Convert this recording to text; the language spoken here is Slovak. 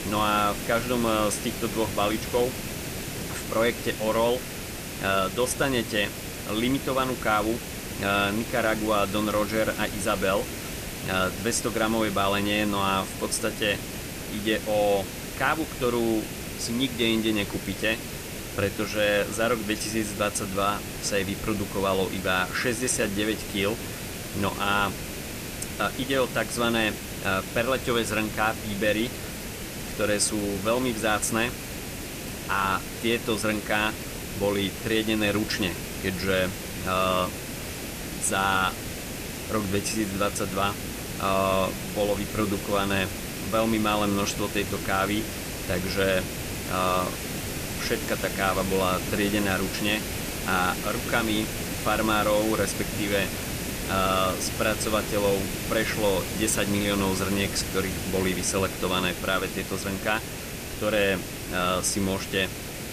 No a v každom z týchto dvoch balíčkov v projekte Orol uh, dostanete limitovanú kávu uh, Nicaragua, Don Roger a Isabel. Uh, 200-gramové balenie. No a v podstate ide o kávu, ktorú si nikde inde nekúpite pretože za rok 2022 sa jej vyprodukovalo iba 69 kg. No a ide o tzv. perleťové zrnka píbery, ktoré sú veľmi vzácne a tieto zrnka boli triedené ručne, keďže za rok 2022 bolo vyprodukované veľmi malé množstvo tejto kávy, takže všetka tá káva bola triedená ručne a rukami farmárov respektíve uh, spracovateľov prešlo 10 miliónov zrniek z ktorých boli vyselektované práve tieto zrnka ktoré uh, si môžete